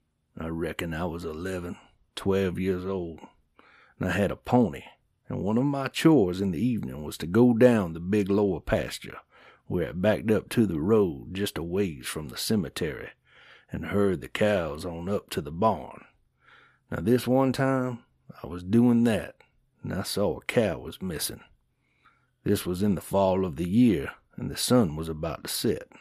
I reckon I was eleven, twelve years old, and I had a pony, and one of my chores in the evening was to go down the big lower pasture, where it backed up to the road just a ways from the cemetery, and herd the cows on up to the barn. Now, this one time, I was doing that, and I saw a cow was missing. This was in the fall of the year, and the sun was about to set.